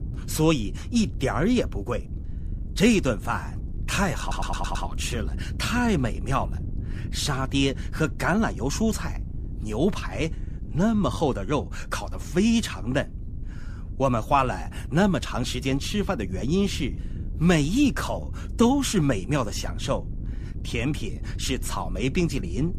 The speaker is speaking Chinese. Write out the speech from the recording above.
，所以一点儿也不贵。这顿饭太好吃了，太美妙了！沙爹和橄榄油蔬菜、牛排，那么厚的肉烤得非常嫩。我们花了那么长时间吃饭的原因是，每一口都是美妙的享受。甜品是草莓冰激凌